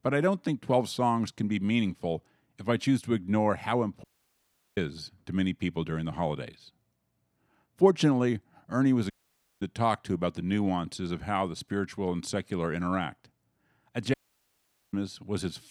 But I don't think 12 songs can be meaningful if I choose to ignore how important is to many people during the holidays. Fortunately, Ernie was a person to talk to about the nuances of how the spiritual and secular interact. A Jazzy Christmas was his